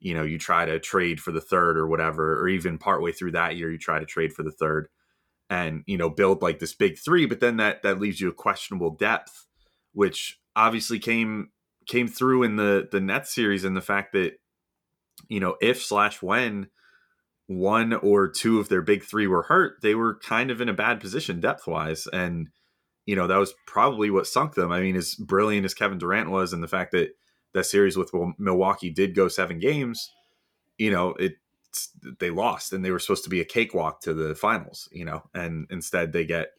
you know you try to trade for the third or whatever or even partway through that year you try to trade for the third and you know build like this big three but then that that leaves you a questionable depth which obviously came came through in the the net series and the fact that you know if slash when one or two of their big three were hurt they were kind of in a bad position depth wise and you know that was probably what sunk them i mean as brilliant as kevin durant was and the fact that that series with milwaukee did go seven games you know it they lost and they were supposed to be a cakewalk to the finals, you know, and instead they get